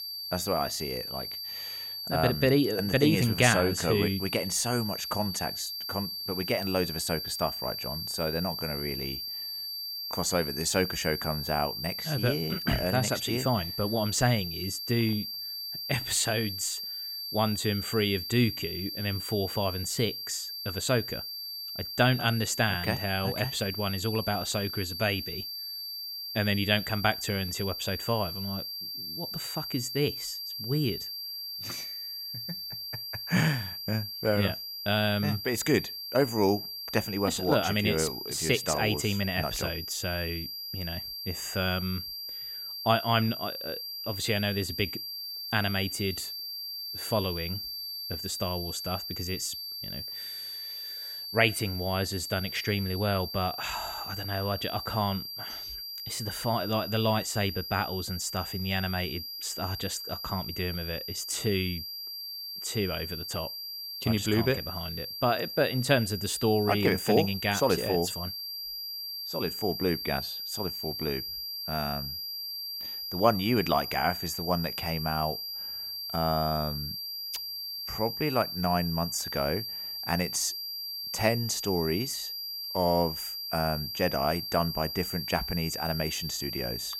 That's the way I see it. Like a bit eating too. We're getting so much contacts, con- but we're getting loads of Ahsoka stuff, right, John? So they're not gonna really cross over the Ahsoka show comes out next no, year. that's next absolutely year. fine. But what I'm saying is do episodes one, two and three of Dooku and then four, five and six of Ahsoka. I don't understand okay, how okay. episode one is all about Ahsoka as a baby, and then you don't come back to her until episode five. I'm like, what the fuck is this? It's weird. yeah, fair yeah. Enough. Um, yeah, but it's good overall. Definitely worth so a watch. Look, I mean, it's a, six 18 minute episodes, nutshell. so you know, if um, I, I'm I, obviously I know there's a big animated following of the Star Wars stuff because it's you know rating wise has done extremely well but i don't know I, just, I can't this is the fight like the lightsaber battles and stuff in the animated i just i can't be doing with it it's too too over the top can I just you can't it? get behind it but but in terms of the story and it filling four. in gaps, solid yeah, four. It's fine. solid four bloop gas solid four bloop um the one you would like gareth is the one that came out um probably like nine months ago and it's 10 stories of um, Jedi done by different Japanese animation studios.